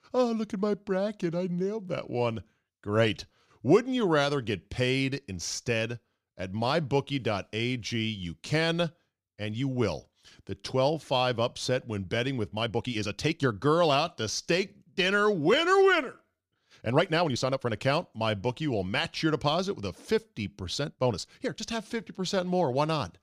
Oh, look at my bracket. I nailed that one. Great. Wouldn't you rather get paid instead? At mybookie.ag, you can and you will. The 12.5 upset when betting with my bookie is a take your girl out to stake. Winner, winner, winner! And right now, when you sign up for an account, my bookie will match your deposit with a fifty percent bonus. Here, just have fifty percent more. Why not?